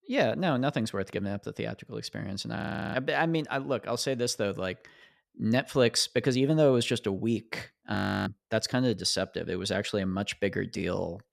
Yeah, no, nothing's worth giving up the theatrical experience. And want, I mean, I look. I'll say this though, like. Netflix, because even though it was just a week, um, that's kind of deceptive. It was actually a much bigger deal